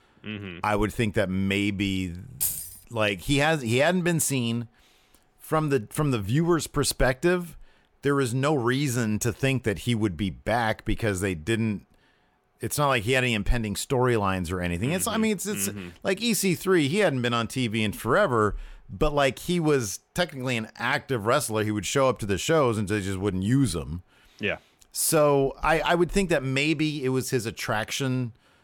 I would think that maybe like he has he hadn't been seen from the from the viewers' perspective. There is no reason to think that he would be back because they didn't. It's not like he had any impending storylines or anything. Mm-hmm. It's, I mean, it's, it's mm-hmm. like EC3. He hadn't been on TV in forever, but like he was technically an active wrestler. He would show up to the shows, and they just wouldn't use him. Yeah. So I, I would think that maybe it was his attraction